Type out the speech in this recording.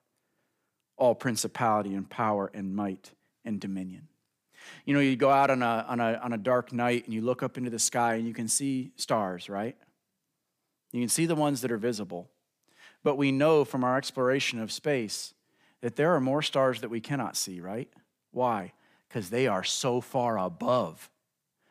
all principality and power and might and dominion. You know, you go out on a, on, a, on a dark night and you look up into the sky and you can see stars, right? You can see the ones that are visible. But we know from our exploration of space that there are more stars that we cannot see, right? Why? Because they are so far above.